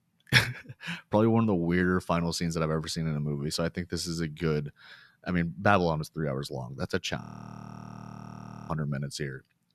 probably one of the weirder final scenes that I've ever seen in a movie. So I think this is a good. I mean, Babylon is three hours long. That's a challenge. 100 minutes here.